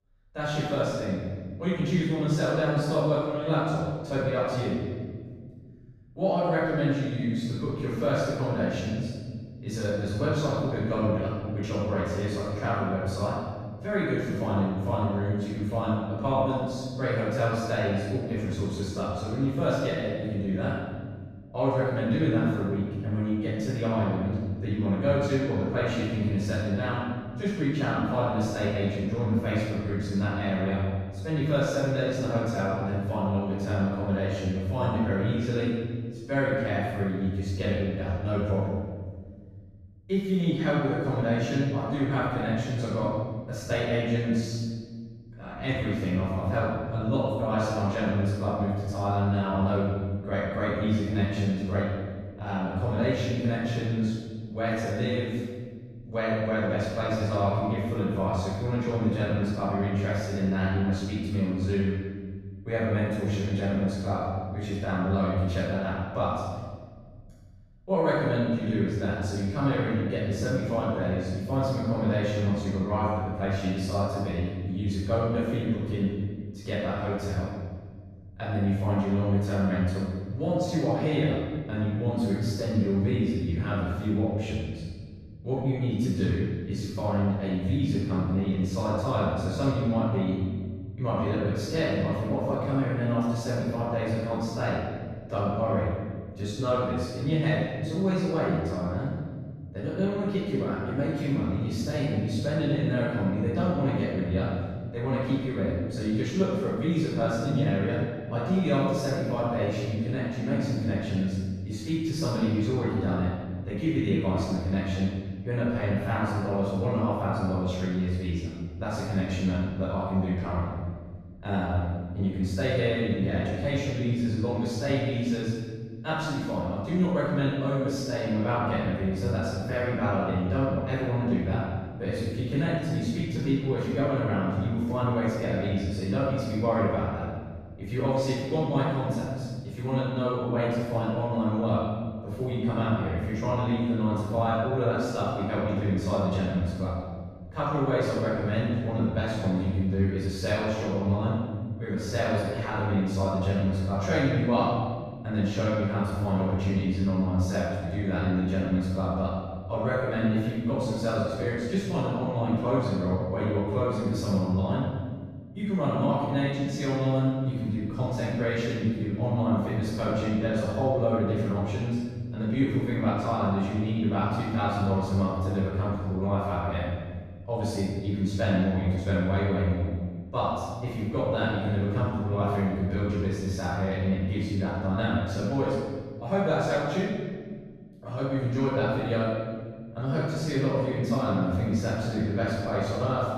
That's your first thing. Or you can choose one and settle down and start working on your laptop. Totally up to you. What I'd recommend you use to book your first accommodations is a, there's a website called Agoda, which operates here. It's like a travel website. Very good for finding finding rooms. You can find apartments, great hotel stays, all different sorts of stuff. So when you first get it, you can do that. I would recommend doing that for a week. And when you get to the island that you want to go to or the place you're thinking of settling down, just reach out and find an estate agent, join the Facebook groups in that area. Spend your first seven days in the hotel and then find longer term accommodation. You'll find it very easily. It's very carefree. You just get it all done, no problem. If you need help with accommodation, I do have connections. I've got estate agents uh, everything I've, I've helped a lot of guys in our gentlemen's club move to thailand now i know great great visa connections great um, accommodation connections where to live where where the best places are can give full advice so if you want to join the gentlemen's club you're interested in that you want to speak to me on zoom we have a mentorship and gentlemen's club which is down below you can check that out but what I recommend you do is that. So you come here and you get the seventy five days, you find some accommodation once you've arrived at the place you decide to be, you use a Goda for your booking to get that hotel, and then you find your longer term rental. Once you are here and you want to extend your visa, you have a few options. What you need to do is find a visa company inside Thailand. So some of you might be you might be a little bit scared. You might think, What if I come here and then after seventy five days I can't stay? Don't worry just know this, in your head, there's always a way in Thailand, they don't, they don't want to kick you out, you're making money, you're staying and you're spending it in their economy, they don't want to get rid of you, they want to keep you here, so you just look for a visa person in your area, ideally after 75 days you connect, you make some connections, you speak to somebody who's already done it, they give you the advice and the connection, you end up paying a thousand dollars or one and a half thousand dollars for a year's visa, that's a connection that, that I can do currently, um, and you can stay here, you can get education visas, longer stay visas, absolutely fine i do not recommend overstaying without getting a visa that's a very bad idea you don't ever want to do that but if you connect and you speak to people as you're going around you will find a way to get a visa so you don't need to be worried about that if you obviously if you want my contacts if you want to know a way to find online work before you come out here if you're trying to leave the 9 to 5 all of that stuff we help you do inside the gentleman's club a couple of ways i recommend one of the best ones you can do is a sales job online we have a sales academy inside the gentleman's club training you up and then showing you how to find opportunities in online sales. We do that in the Gentleman's Club, but I'd recommend if you've got some sales experience, just find an online closing role where you are closing for someone online. You can run a marketing agency online, you can do content creation, you can do online fitness coaching. There's a whole load of different options. And the beautiful thing about Thailand is you need about $2,000 a month to live a comfortable life out here. Obviously, you can spend more, you can spend way, way more. But if you've got that, you can live a comfortable life here, and you can build your business out here, and it gives you that dynamic. So, boys, I hope that has helped you. I hope you've enjoyed that video, and I hope to see a lot of you in Thailand. I think it's absolutely the best place on earth.